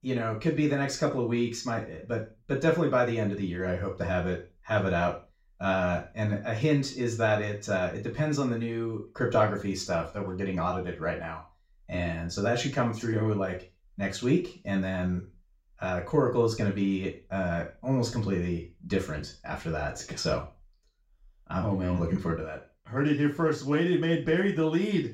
you know, could be the next couple of weeks, my but but definitely by the end of the year, I hope to have it have it out. Uh, and a hint is that it uh, it depends on the new cryptography stuff that we're getting audited right now, and so that should come through like next week, and then uh, Coracle is going to be uh, almost completely different after that. So. Oh man, I'm looking forward to that. Heard it here first. Waited, made, Buried the lead